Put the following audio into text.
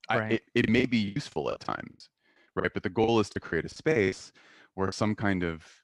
right. I, it, it may be useful at times right but the goal is to create a space where some kind of